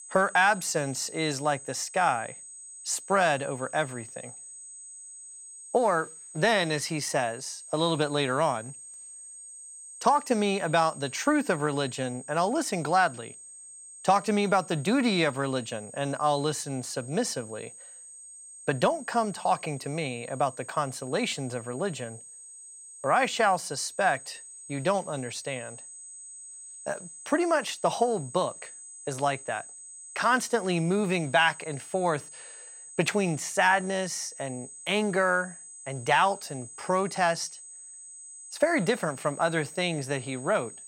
Her absence is like the sky, spread over everything. Or then, as he says a little bit later on, Talk to me about the truth of religion and I'll listen gladly talk to me about the duty of religion and I'll listen submissively but don't come talking to me about the consolations of religion or I shall suspect you don't understand uh, pretty much the whole book is like that constantly moving back and forth between sadness and anger and doubt and protest it's very different from other things that he wrote.